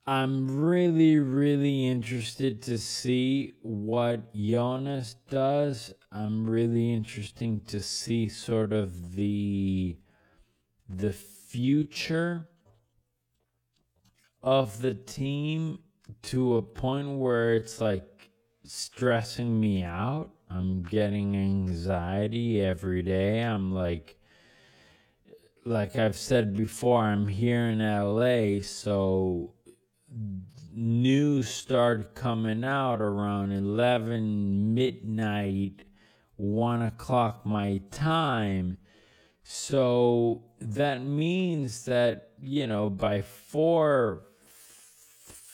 I'm really, really interested to see what Jonas does. I'm really interesting to see sort of the the future of the team to a point where it's like stressing me out. I'm getting anxiety every day. I'm like like I've said before, I'm here in LA, so News start coming out around 11 midnight, one o'clock my time. So that means that, you know, by four,